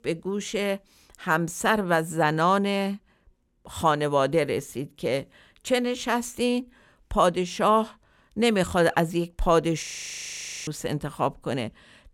به گوش همسر و زنان خانواده رسید که چه نشستین پادشاه نمیخواد از یک پادشاه عروس انتخاب کنه